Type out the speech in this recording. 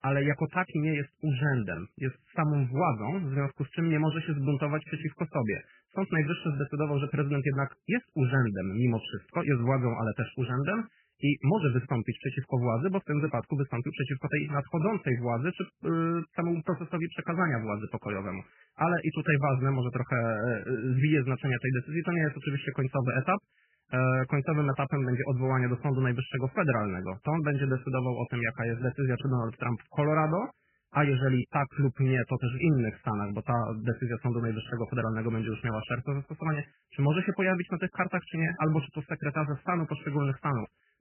Ale jako taki nie jest urzędem, jest samą władzą, w związku z czym nie może się zbuntować przeciwko sobie. Sąd Najwyższy zdecydował, że prezydent jednak jest urzędem mimo wszystko jest władzą, ale też urzędem i może wystąpić przeciwko władzy, bo w tym wypadku wystąpił przeciwko tej nadchodzącej władzy czy samemu procesowi przekazania władzy pokojowemu. Ale i tutaj ważne, może trochę zbije znaczenie tej decyzji to nie jest oczywiście końcowy etap końcowym etapem będzie odwołanie do Sądu Najwyższego Federalnego. To on będzie decydował o tym, jaka jest decyzja, czy Donald Trump w Kolorado, a jeżeli tak lub nie, to też w innych stanach, bo ta decyzja Sądu Najwyższego Federalnego będzie już miała szersze zastosowanie. Czy może się pojawić na tych kartach, czy nie? Albo czy to sekretarze stanu, poszczególnych stanów